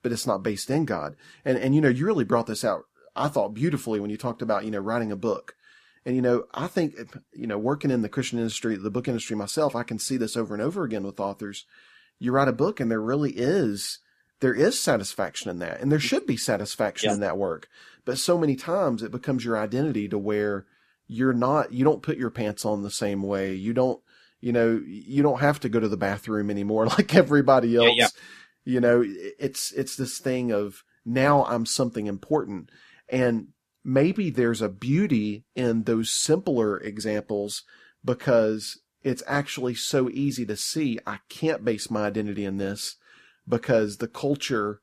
but it 's not based in god and and you know you really brought this out. I thought beautifully when you talked about you know writing a book, and you know I think if, you know working in the Christian industry the book industry myself, I can see this over and over again with authors. you write a book and there really is there is satisfaction in that, and there should be satisfaction yeah. in that work, but so many times it becomes your identity to where you 're not you don 't put your pants on the same way you don 't you know, you don't have to go to the bathroom anymore like everybody else. Yeah, yeah. You know, it's it's this thing of now I'm something important. And maybe there's a beauty in those simpler examples because it's actually so easy to see I can't base my identity in this because the culture